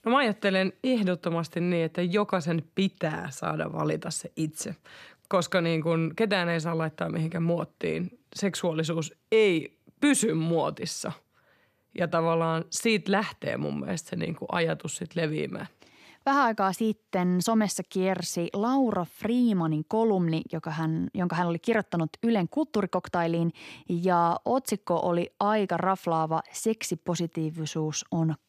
No mä ajattelen ehdottomasti niin, että jokaisen pitää saada valita se itse, koska niin kun ketään ei saa laittaa mihinkään muottiin. Seksuaalisuus ei pysy muotissa – ja tavallaan siitä lähtee mun mielestä se niin kuin ajatus sitten leviämään. Vähän aikaa sitten somessa kiersi Laura Freemanin kolumni, joka hän, jonka hän oli kirjoittanut Ylen kulttuurikoktailiin. Ja otsikko oli aika raflaava, seksipositiivisuus on